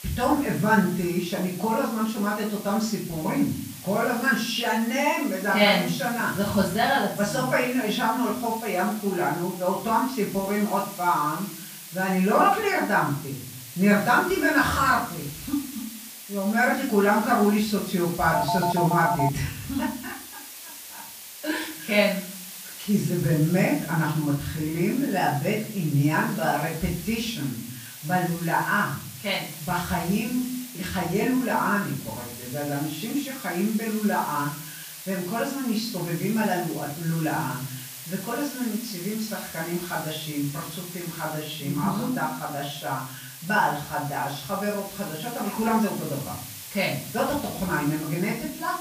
פתאום הבנתי שאני כל הזמן שומעת את אותם סיפורים. כל הזמן, שנים, איזה כן, 40 שנה. כן, זה חוזר על עצמו. בסוף היינו, ישבנו על חוף הים כולנו, ואותם סיפורים עוד פעם, ואני לא רק נרדמתי, נרדמתי ונחרתי. היא אומרת לי, כולם קראו לי סוציופ... סוציומטית. כן. כי זה באמת, אנחנו מתחילים לאבד עניין ברפטישן, בלולאה. כן. בחיים, לחיי לולאה אני קוראת לזה, אז אנשים שחיים בלולאה, והם כל הזמן מסתובבים על הלולאה, וכל הזמן מציבים שחקנים חדשים, פרצופים חדשים, mm-hmm. עבודה חדשה, בעל חדש, חברות חדשות, אבל כולם זה אותו דבר. כן. זאת התוכנה, היא ממגנטת לך.